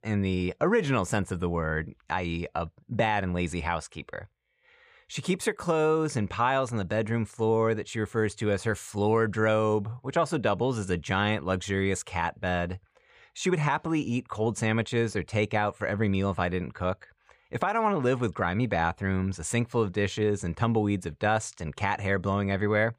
in the original sense of the word, i.e., a bad and lazy housekeeper. She keeps her clothes in piles on the bedroom floor that she refers to as her floor drobe, which also doubles as a giant luxurious cat bed. She would happily eat cold sandwiches or take out for every meal if I didn't cook. If I don't want to live with grimy bathrooms, a sink full of dishes, and tumbleweeds of dust and cat hair blowing everywhere,